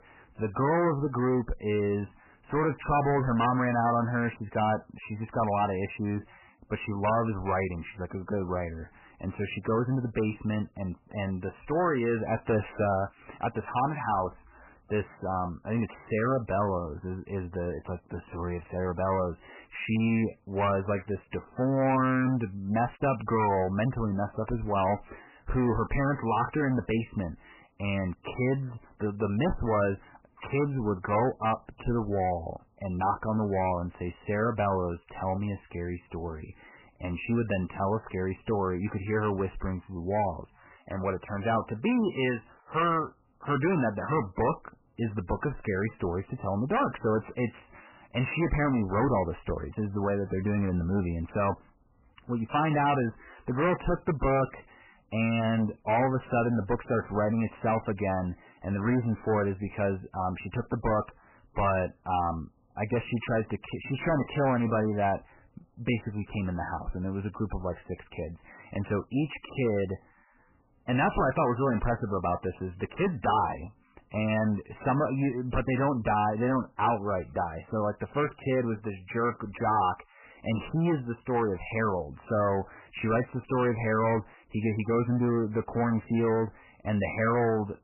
The girl of the group is sort of troubled. Her mom ran out on her. She's got. She's just got a lot of issues, but she loves writing. She's like a good writer, and so she goes into the basement. and And the story is at this uh, at this haunted house. This um, I think it's Sarah Bellows is, is the. It's like the story of Sarah Bellows. She was like this deformed, messed up girl, mentally messed up as well, who her parents locked her in the basement. And kids, the, the myth was kids would go up to the wall and knock on the wall and say sarah bellows tell me a scary story and she would then tell a scary story you could hear her whispering through the walls and what it turns out to be is her her doing that her book is the book of scary stories to tell in the dark so it's it's and she apparently wrote all the stories is the way that they're doing it in the movie and so what you find out is the girl took the book. And all of a sudden, the book starts writing itself again. And the reason for it is because um, she took the book, but um, I guess she tries to. Ki- she's trying to kill anybody that basically came in the house. And there was a group of like six kids. And so each kid, and that's what I thought was really impressive about this is the kids die and some you but they don't die they don't outright die so like the first kid was this jerk jock and he is the story of harold so she writes the story of harold he goes into the cornfield and the harold